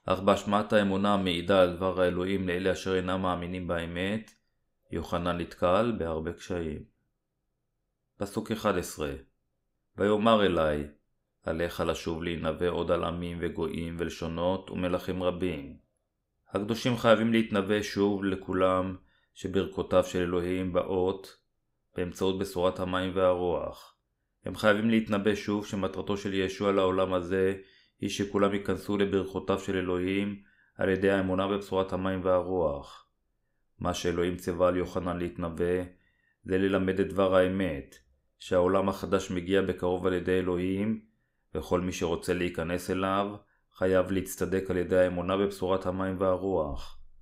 אך באשמת האמונה מעידה על דבר האלוהים לאלה אשר אינם מאמינים באמת, יוחנן נתקל בהרבה קשיים. פסוק 11 ויאמר אלי עליך לשוב להנבא עוד על עמים וגויים ולשונות ומלכים רבים. הקדושים חייבים להתנבא שוב לכולם שברכותיו של אלוהים באות באמצעות בשורת המים והרוח. הם חייבים להתנבא שוב שמטרתו של ישוע לעולם הזה היא שכולם ייכנסו לברכותיו של אלוהים על ידי האמונה בבשורת המים והרוח. מה שאלוהים ציווה על יוחנן להתנבא זה ללמד את דבר האמת, שהעולם החדש מגיע בקרוב על ידי אלוהים וכל מי שרוצה להיכנס אליו חייב להצטדק על ידי האמונה בבשורת המים והרוח.